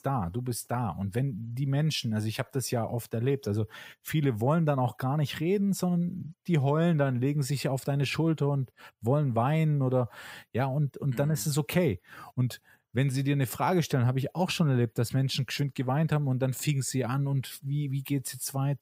da, du bist da. Und wenn die Menschen, also ich habe das ja oft erlebt, also viele wollen dann auch gar nicht reden, sondern die heulen dann, legen sich auf deine Schulter und wollen weinen oder, ja, und, und mhm. dann ist es okay. Und wenn sie dir eine Frage stellen, habe ich auch schon erlebt, dass Menschen geschwind geweint haben und dann fing sie an und wie, wie geht's jetzt